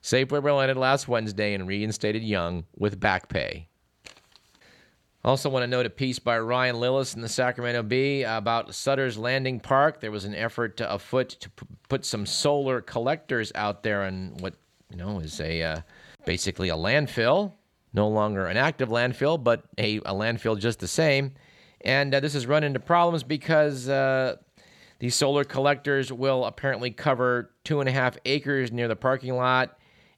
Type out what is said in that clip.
Safeway relented last Wednesday and reinstated Young with back pay. I also want to note a piece by Ryan Lillis in the Sacramento Bee about Sutter's Landing Park. There was an effort afoot to put some solar collectors out there on what you know is a. Uh, basically a landfill no longer an active landfill but a, a landfill just the same and uh, this has run into problems because uh, these solar collectors will apparently cover two and a half acres near the parking lot